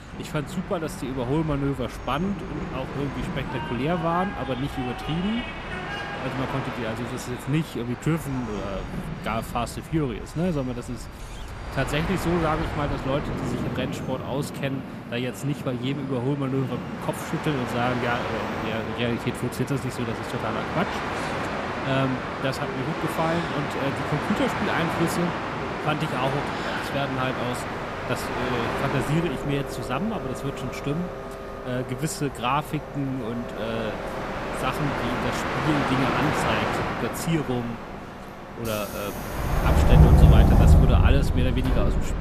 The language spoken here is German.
Ich fand super, dass die Überholmanöver spannend und auch irgendwie spektakulär waren, aber nicht übertrieben. Also man konnte die also das ist jetzt nicht irgendwie Driven oder gar Fast and Furious, ne, sondern das ist Tatsächlich so, sage ich mal, dass Leute, die sich im Rennsport auskennen, da jetzt nicht bei jedem Überholmanöver im Kopf schütteln und sagen, ja, aber in Re- Realität funktioniert das nicht so, das ist totaler Quatsch. Ähm, das hat mir gut gefallen. Und äh, die Computerspieleinflüsse fand ich auch okay. Also es werden halt aus, das äh, fantasiere ich mir jetzt zusammen, aber das wird schon stimmen, äh, gewisse Grafiken und äh, Sachen, wie das Spiel Dinge anzeigt, so die Platzierung oder ähm, Abstände und so weiter, das wurde alles mehr oder weniger aus dem